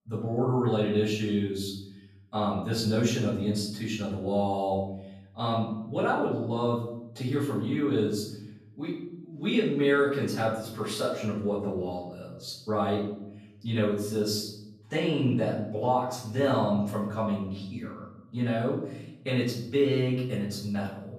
the border-related issues. Um, this notion of the institution of the wall. Um, what I would love to hear from you is, we we Americans have this perception of what the wall is, right? You know, it's this thing that blocks them from coming here. You know, and it's big and it's metal.